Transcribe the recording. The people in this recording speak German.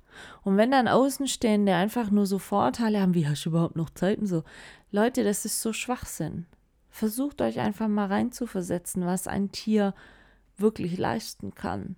Und wenn dann Außenstehende einfach nur so Vorurteile haben, wie hast du überhaupt noch Zeit? Und so, Leute, das ist so Schwachsinn. Versucht euch einfach mal reinzuversetzen, was ein Tier wirklich leisten kann